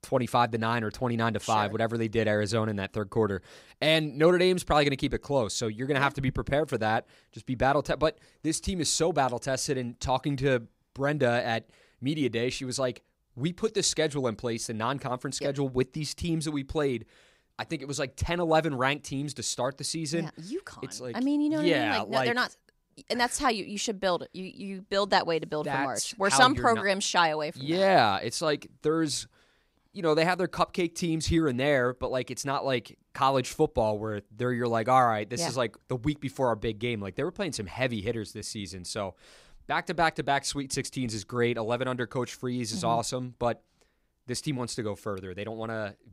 twenty-five to nine or twenty-nine to five, sure. whatever they did Arizona in that third quarter. And Notre Dame's probably going to keep it close. So you're going to have to be prepared for that. Just be battle. Te- but this team is so battle tested. And talking to Brenda at media day, she was like, "We put this schedule in place, the non-conference schedule, yep. with these teams that we played." I think it was like 10 11 ranked teams to start the season. Yeah, you It's like, I mean, you know, yeah, what I mean? Like, no, like they're not and that's how you you should build. You you build that way to build for March. Where some programs not, shy away from. Yeah, that. it's like there's you know, they have their cupcake teams here and there, but like it's not like college football where they're you're like, "All right, this yeah. is like the week before our big game." Like they were playing some heavy hitters this season. So, back to back to back sweet 16s is great. 11 under coach Freeze mm-hmm. is awesome, but this team wants to go further. They don't want to